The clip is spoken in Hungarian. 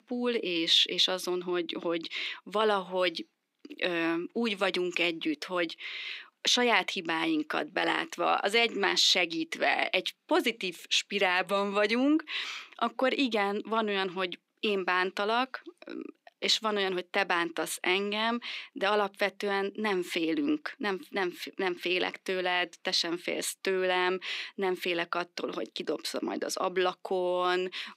és, és azon, hogy, hogy valahogy ö, úgy vagyunk együtt, hogy saját hibáinkat belátva, az egymás segítve, egy pozitív spirálban vagyunk, akkor igen, van olyan, hogy én bántalak és van olyan, hogy te bántasz engem, de alapvetően nem félünk, nem, nem, nem félek tőled, te sem félsz tőlem, nem félek attól, hogy kidobsz a majd az ablakon,